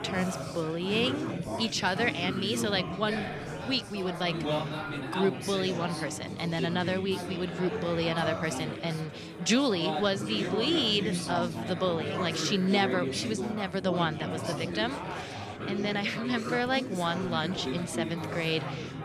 turns bullying each other and me so like one week we would like group bully one person and then another week we would group bully another person and julie was the lead of the bullying like she never she was never the one that was the victim and then i remember like one lunch in 7th grade